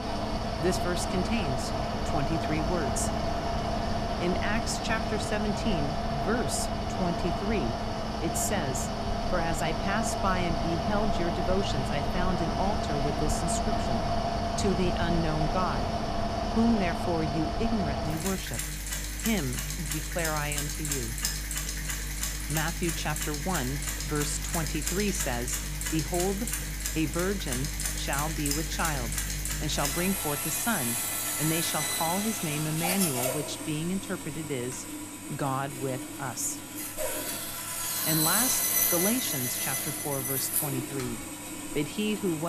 This verse contains 23 words. In Acts chapter 17, verse 23, it says, For as I passed by and beheld your devotions, I found an altar with this inscription To the unknown God, whom therefore you ignorantly worship, him declare I unto you. Matthew chapter one verse twenty three says, "Behold, a virgin shall be with child, and shall bring forth a son, and they shall call his name Emmanuel, which, being interpreted, is God with us." And last, Galatians chapter four verse twenty three, "But he who